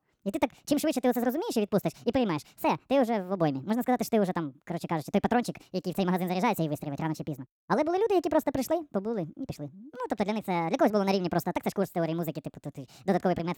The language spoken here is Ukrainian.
І ти так, чим швидше ти оце зрозумієш, і відпустиш, і приймаєш все, ти вже в обоймі. Можна сказати, що ти вже там, коротше кажучи, той патрончик, який в цей магазин заряджається, і вистрілить рано чи пізно. Але були люди, які просто прийшли, побули і пішли. Ну, тобто, для них це для когось було на рівні просто так. Це ж курс теорії музики, типу, тут додатковий примет,